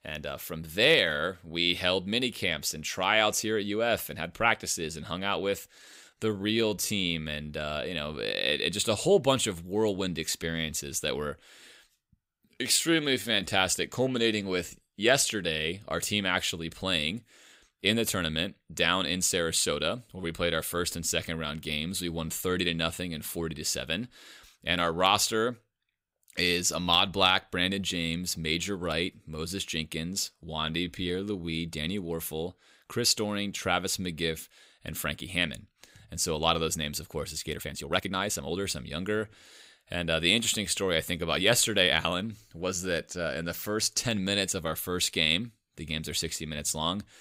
And uh, from there, we held mini camps and tryouts here at UF and had practices and hung out with the real team. And, uh, you know, it, it just a whole bunch of whirlwind experiences that were extremely fantastic. Culminating with yesterday, our team actually playing in the tournament down in Sarasota, where we played our first and second round games. We won 30 to nothing and 40 to seven. And our roster. Is Ahmad Black, Brandon James, Major Wright, Moses Jenkins, Wandy Pierre Louis, Danny Warfel, Chris Doring, Travis McGiff, and Frankie Hammond. And so a lot of those names, of course, as Gator fans, you'll recognize some older, some younger. And uh, the interesting story I think about yesterday, Alan, was that uh, in the first 10 minutes of our first game, the games are 60 minutes long,